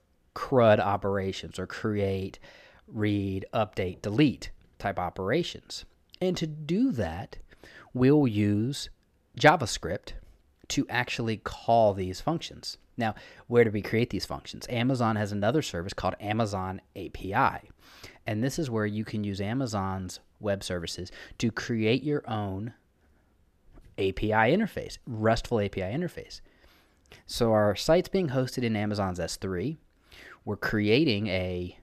CRUD operations or create, read, update, delete type operations. And to do that, we'll use JavaScript to actually call these functions now where do we create these functions amazon has another service called amazon api and this is where you can use amazon's web services to create your own api interface restful api interface so our site's being hosted in amazon's s3 we're creating a